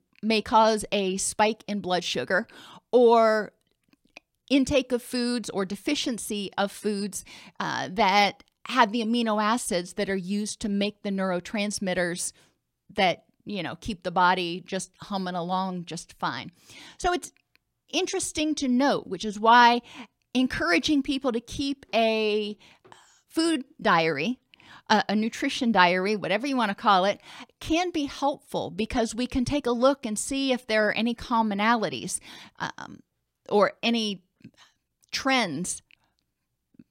may cause a spike in blood sugar or intake of foods or deficiency of foods uh, that have the amino acids that are used to make the neurotransmitters that, you know, keep the body just humming along just fine. So it's interesting to note, which is why. Encouraging people to keep a food diary, a nutrition diary, whatever you want to call it, can be helpful because we can take a look and see if there are any commonalities um, or any trends.